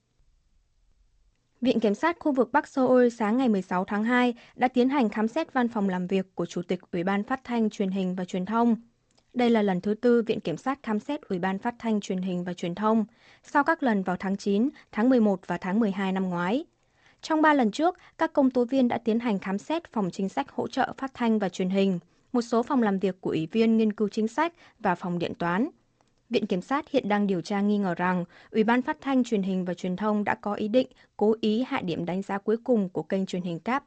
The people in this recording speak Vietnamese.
Viện kiểm sát khu vực Bắc Seoul sáng ngày 16 tháng 2 đã tiến hành khám xét văn phòng làm việc của chủ tịch Ủy ban Phát thanh Truyền hình và Truyền thông. Đây là lần thứ tư Viện Kiểm sát khám xét Ủy ban Phát thanh Truyền hình và Truyền thông sau các lần vào tháng 9, tháng 11 và tháng 12 năm ngoái. Trong ba lần trước, các công tố viên đã tiến hành khám xét phòng chính sách hỗ trợ phát thanh và truyền hình, một số phòng làm việc của Ủy viên nghiên cứu chính sách và phòng điện toán. Viện Kiểm sát hiện đang điều tra nghi ngờ rằng Ủy ban Phát thanh Truyền hình và Truyền thông đã có ý định cố ý hạ điểm đánh giá cuối cùng của kênh truyền hình cáp